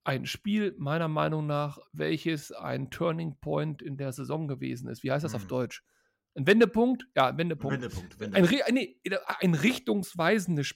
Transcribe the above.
ein Spiel meiner Meinung nach, welches ein Turning Point in der Saison gewesen ist. Wie heißt das hm. auf Deutsch? Ein Wendepunkt? Ja, ein Wendepunkt. Wendepunkt, Wendepunkt. Ein, ein, ein richtungsweisendes